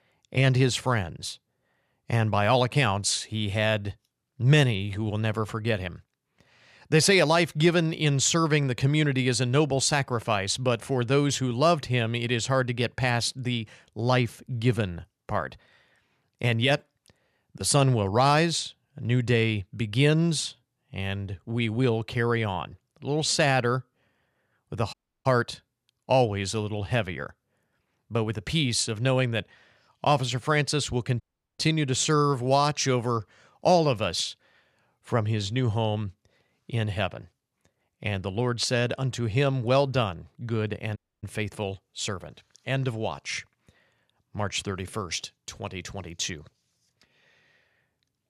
and his friends. And by all accounts, he had many who will never forget him. They say a life given in serving the community is a noble sacrifice, but for those who loved him, it is hard to get past the life given part. And yet the sun will rise, a new day begins, and we will carry on, a little sadder, with a heart always a little heavier, but with a peace of knowing that Officer Francis will continue to serve watch over all of us from his new home in heaven. And the Lord said unto him, well done, good and faithful servant. End of watch. March 31st, 2022.